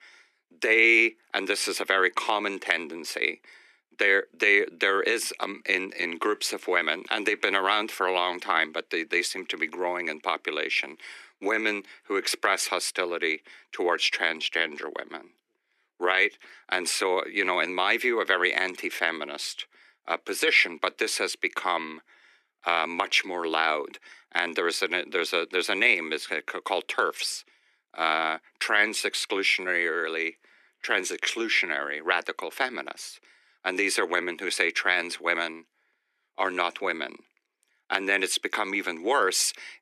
They, and this is a very common tendency, there, they, there is, um, in, in groups of women, and they've been around for a long time, but they, they seem to be growing in population, women who express hostility towards transgender women, right? And so, you know, in my view, a very anti-feminist uh, position, but this has become uh, much more loud. And there's, an, there's, a, there's a name, it's called TERFs, uh, trans-exclusionary radical feminists. And these are women who say trans women are not women, and then it's become even worse